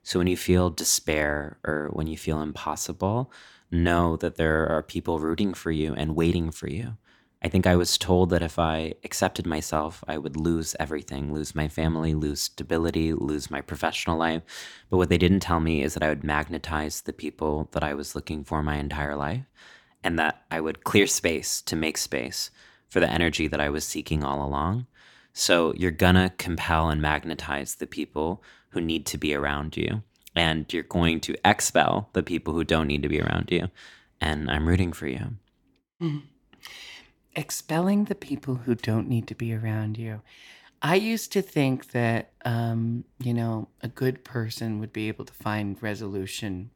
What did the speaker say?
So when you feel despair or when you feel impossible, know that there are people rooting for you and waiting for you. I think I was told that if I accepted myself, I would lose everything, lose my family, lose stability, lose my professional life. But what they didn't tell me is that I would magnetize the people that I was looking for my entire life and that I would clear space to make space for the energy that I was seeking all along. So you're going to compel and magnetize the people who need to be around you and you're going to expel the people who don't need to be around you. And I'm rooting for you. Mm-hmm expelling the people who don't need to be around you i used to think that um you know a good person would be able to find resolution